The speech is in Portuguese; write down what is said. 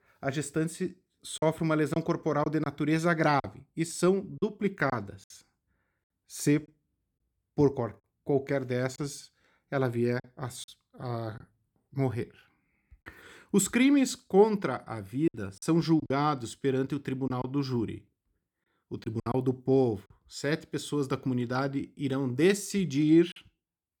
a gestante sofre uma lesão corporal de natureza grave e são duplicadas, se por qualquer dessas ela vier a, a morrer. Os crimes contra a vida são julgados perante o tribunal do júri, o tribunal do povo. Sete pessoas da comunidade irão decidir